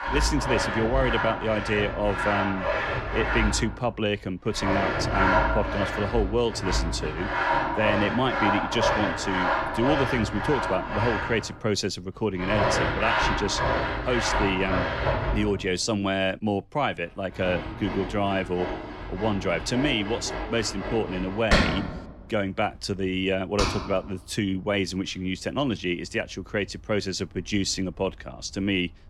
listening to this if you're worried about the idea of um it being too public and putting out um, the podcast for the whole world to listen to, then it might be that you just want to do all the things we talked about the whole creative process of recording and editing but actually just host the um the audio somewhere more private, like a Google Drive or or OneDrive. To me, what's most important, in a way, going back to the uh, what I talk about, the two ways in which you can use technology is the actual creative process of producing a podcast. To me,